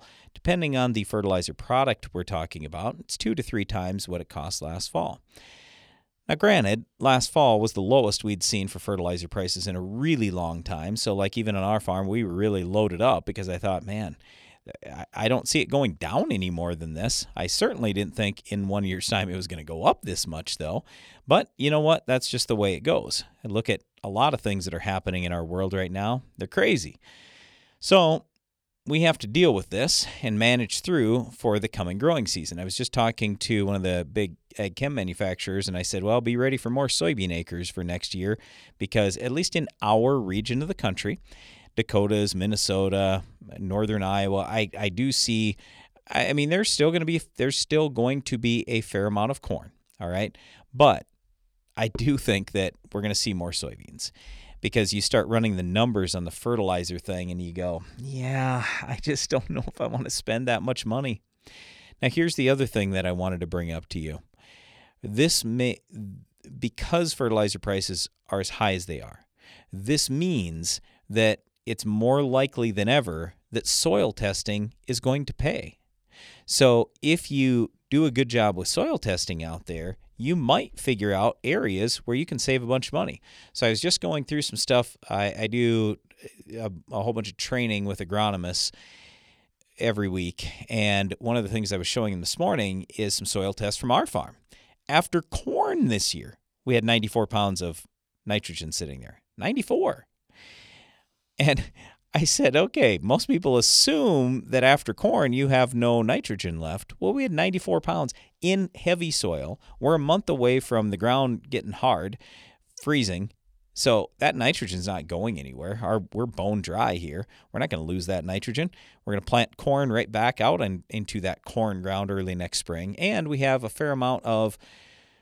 depending on the fertilizer product we're talking about. It's two to three times what it cost last fall. Now, granted, last fall was the lowest we'd seen for fertilizer prices in a really long time. So, like, even on our farm, we were really loaded up because I thought, man, I don't see it going down any more than this. I certainly didn't think in one year's time it was going to go up this much, though. But you know what? That's just the way it goes. And look at a lot of things that are happening in our world right now—they're crazy. So. We have to deal with this and manage through for the coming growing season. I was just talking to one of the big egg chem manufacturers and I said, well, be ready for more soybean acres for next year because at least in our region of the country, Dakota's Minnesota, Northern Iowa, I, I do see I mean there's still gonna be there's still going to be a fair amount of corn, all right? But I do think that we're gonna see more soybeans. Because you start running the numbers on the fertilizer thing and you go, yeah, I just don't know if I want to spend that much money. Now, here's the other thing that I wanted to bring up to you. This may, because fertilizer prices are as high as they are, this means that it's more likely than ever that soil testing is going to pay. So, if you do a good job with soil testing out there, you might figure out areas where you can save a bunch of money. So I was just going through some stuff. I, I do a, a whole bunch of training with agronomists every week, and one of the things I was showing them this morning is some soil tests from our farm. After corn this year, we had 94 pounds of nitrogen sitting there. 94. And. I said, okay. Most people assume that after corn, you have no nitrogen left. Well, we had ninety-four pounds in heavy soil. We're a month away from the ground getting hard, freezing, so that nitrogen's not going anywhere. Our, we're bone dry here. We're not going to lose that nitrogen. We're going to plant corn right back out and into that corn ground early next spring, and we have a fair amount of